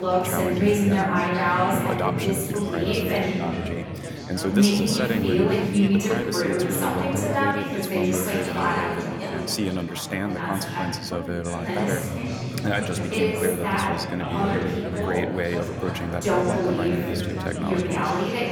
challenging to get on you know adoption of good privacy technology. And so this is a setting where you really need the privacy, it's really well motivated, it's well motivated in a way that you can see and understand the consequences of it a lot better. And I just became clear that this was going to be a really great way of approaching that problem combining these two technologies.